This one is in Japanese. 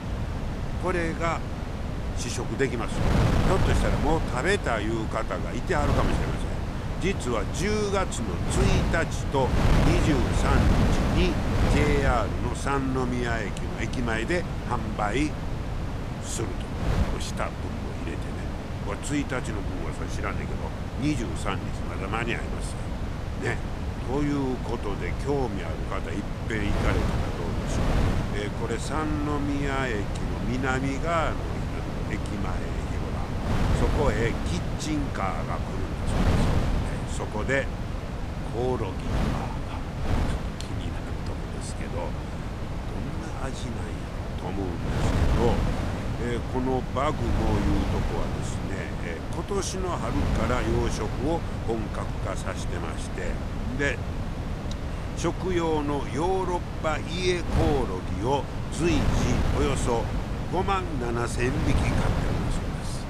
これが試食できますひょっとしたらもう食べたいう方がいてはるかもしれません実は10月の1日と23日に JR の三宮駅の駅前で販売するというもう下分も入れてね僕1日の分は知らんねんけど23日まだ間に合いませんねということで興味ある方いっぱい一遍行かれたらどうでしょうこれ三宮駅の南側のあの駅前広場そこへキッチンカーが来るんだそうですそこでコオロギバーがちょっと気になるとこですけどどんな味なんやろうと思うんですけどこのバグもいうとこはですね今年の春から洋食を本格化させてましてで食用のヨーロッパイエコオロギを随時およそ